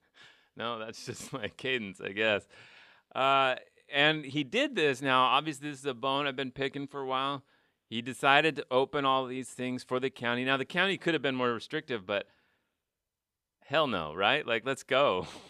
No, that's just my cadence, I guess. Uh, and he did this. Now, obviously, this is a bone I've been picking for a while. He decided to open all these things for the county. Now, the county could have been more restrictive, but... Hell no, right? Like, let's go.